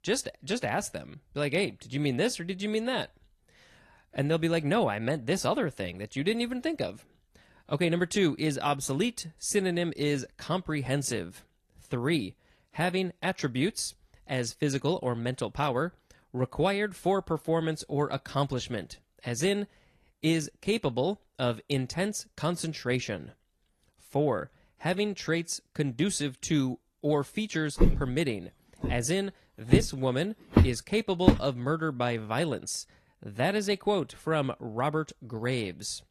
Just, just ask them. Be like, hey, did you mean this or did you mean that? And they'll be like, no, I meant this other thing that you didn't even think of. Okay, number two is obsolete, synonym is comprehensive. Three, having attributes as physical or mental power required for performance or accomplishment, as in, is capable of intense concentration. Four, having traits conducive to or features permitting as in this woman is capable of murder by violence that is a quote from robert graves